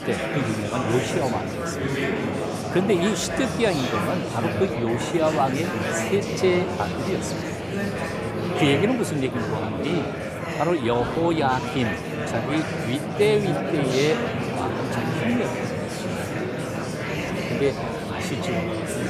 17대 그 유명한 요시아 왕이었습니다 그런데 이시드기야 임금은 바로 그 요시아 왕의 셋째 아들이었습니다 그 얘기는 무슨 얘기인고 하니, 바로 여호야김, 자기 윗대 위떼 위대의 왕은 자기 형이었던 거죠. 근데 아시죠?